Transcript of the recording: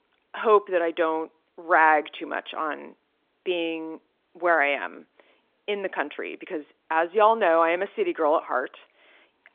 hope that I don't rag too much on being where i am in the country because as y'all know i am a city girl at heart